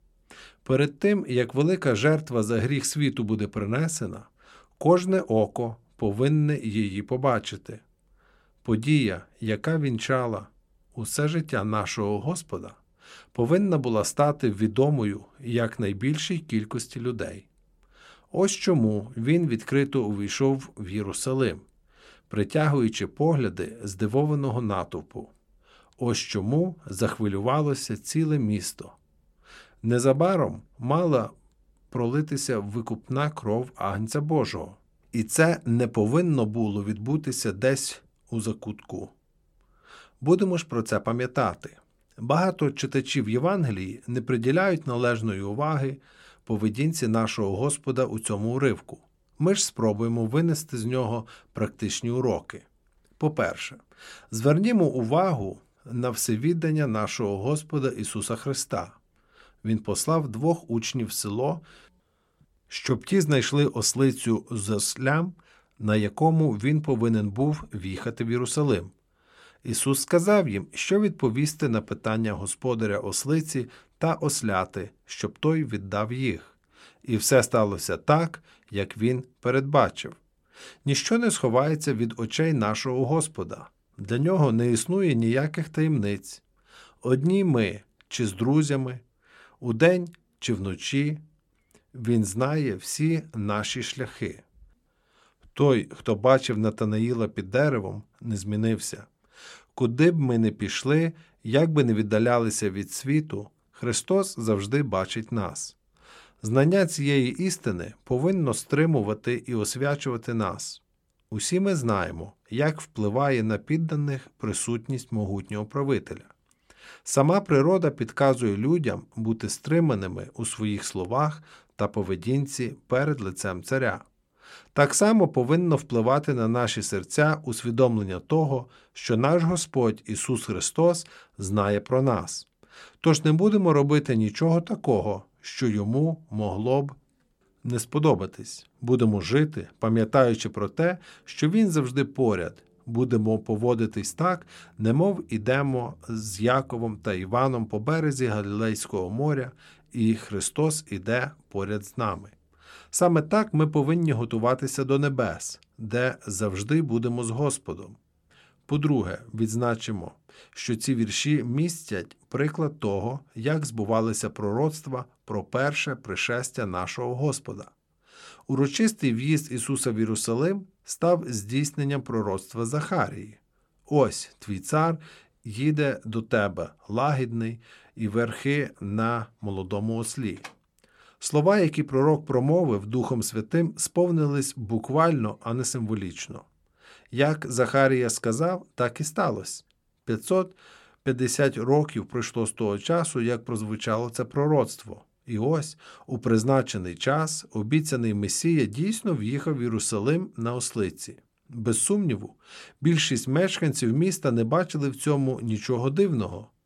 Перед тим як велика жертва за гріх світу буде принесена, кожне око повинне її побачити. Подія, яка вінчала, усе життя нашого Господа. Повинна була стати відомою як найбільшій кількості людей. Ось чому він відкрито увійшов в Єрусалим, притягуючи погляди здивованого натовпу. Ось чому захвилювалося ціле місто. Незабаром мала пролитися викупна кров Агнця Божого. І це не повинно було відбутися десь у закутку. Будемо ж про це пам'ятати. Багато читачів Євангелії не приділяють належної уваги поведінці нашого Господа у цьому уривку. Ми ж спробуємо винести з нього практичні уроки. По-перше, звернімо увагу на всевіддання нашого Господа Ісуса Христа. Він послав двох учнів в село, щоб ті знайшли ослицю з ослям, на якому він повинен був в'їхати в Єрусалим. Ісус сказав їм, що відповісти на питання господаря ослиці та осляти, щоб той віддав їх. І все сталося так, як він передбачив ніщо не сховається від очей нашого Господа, для нього не існує ніяких таємниць одні ми чи з друзями. Удень чи вночі. Він знає всі наші шляхи. Той, хто бачив Натанаїла під деревом, не змінився. Куди б ми не пішли, як би не віддалялися від світу, Христос завжди бачить нас. Знання цієї істини повинно стримувати і освячувати нас. Усі ми знаємо, як впливає на підданих присутність могутнього правителя. Сама природа підказує людям бути стриманими у своїх словах та поведінці перед лицем царя. Так само повинно впливати на наші серця усвідомлення того, що наш Господь Ісус Христос знає про нас. Тож не будемо робити нічого такого, що йому могло б не сподобатись. Будемо жити, пам'ятаючи про те, що він завжди поряд, будемо поводитись так, немов ідемо з Яковом та Іваном по березі Галілейського моря, і Христос іде поряд з нами. Саме так ми повинні готуватися до небес, де завжди будемо з Господом. По друге, відзначимо, що ці вірші містять приклад того, як збувалися пророцтва про перше пришестя нашого Господа. Урочистий в'їзд Ісуса в Єрусалим став здійсненням пророцтва Захарії: Ось твій цар їде до тебе лагідний, і верхи на молодому ослі. Слова, які пророк промовив Духом Святим сповнились буквально, а не символічно. Як Захарія сказав, так і сталося. 550 років пройшло з того часу, як прозвучало це пророцтво, і ось у призначений час обіцяний Месія дійсно в'їхав в Єрусалим на ослиці. Без сумніву, більшість мешканців міста не бачили в цьому нічого дивного,